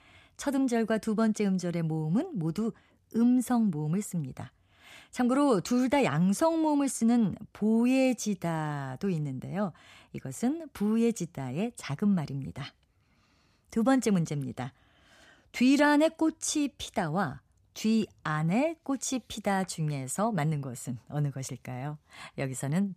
첫 음절과 두 번째 음절의 모음은 모두 음성 모음을 씁니다. 참고로 둘다 양성 모음을 쓰는 보의지다도 있는데요. 이것은 부의지다의 작은 말입니다. 두 번째 문제입니다. 뒤란에 꽃이 피다와 뒤안에 꽃이 피다 중에서 맞는 것은 어느 것일까요? 여기서는